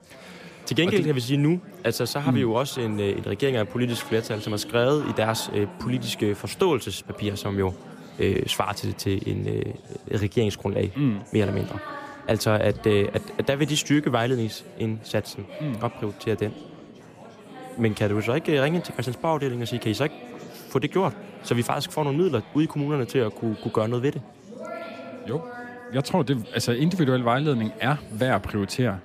til gengæld det... kan vi sige nu, at altså, så har mm. vi jo også en, en regering af en politisk flertal, som har skrevet i deres øh, politiske forståelsespapir, som jo. Øh, svar til det til en øh, regeringsgrundlag, mm. mere eller mindre. Altså, at, øh, at at der vil de styrke vejledningsindsatsen mm. og prioritere den. Men kan du så ikke ringe ind til Christiansborgafdelingen og sige, kan I så ikke få det gjort, så vi faktisk får nogle midler ude i kommunerne til at kunne, kunne gøre noget ved det? Jo. Jeg tror, at altså individuel vejledning er værd at prioritere.